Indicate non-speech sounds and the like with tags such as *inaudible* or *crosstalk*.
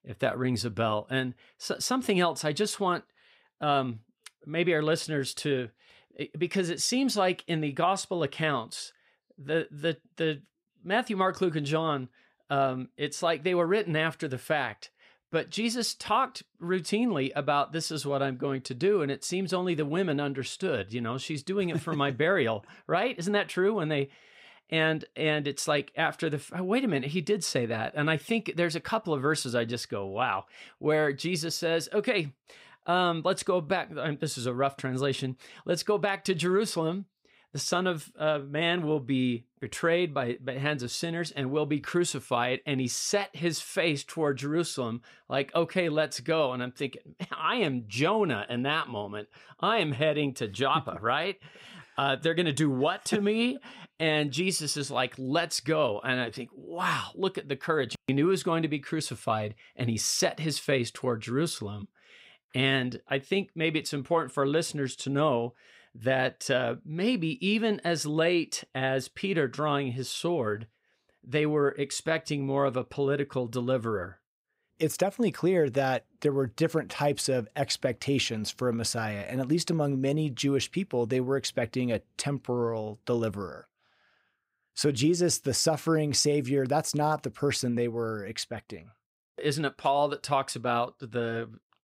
If that rings a bell, and so, something else, I just want um, maybe our listeners to, because it seems like in the gospel accounts, the the the Matthew, Mark, Luke, and John, um, it's like they were written after the fact. But Jesus talked routinely about this is what I'm going to do and it seems only the women understood, you know, she's doing it for my *laughs* burial, right? Isn't that true when they and and it's like after the oh, wait a minute he did say that and I think there's a couple of verses I just go wow where Jesus says, "Okay, um, let's go back this is a rough translation. Let's go back to Jerusalem." The Son of uh, Man will be betrayed by the hands of sinners and will be crucified. And he set his face toward Jerusalem, like, okay, let's go. And I'm thinking, I am Jonah in that moment. I am heading to Joppa, *laughs* right? Uh, they're going to do what to me? And Jesus is like, let's go. And I think, wow, look at the courage. He knew he was going to be crucified and he set his face toward Jerusalem. And I think maybe it's important for listeners to know. That uh, maybe even as late as Peter drawing his sword, they were expecting more of a political deliverer. It's definitely clear that there were different types of expectations for a Messiah. And at least among many Jewish people, they were expecting a temporal deliverer. So Jesus, the suffering Savior, that's not the person they were expecting. Isn't it Paul that talks about the